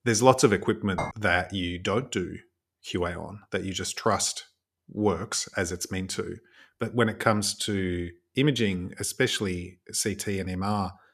there's lots of equipment that you don't do QA on that you just trust works as it's meant to. But when it comes to Imaging, especially CT and MR,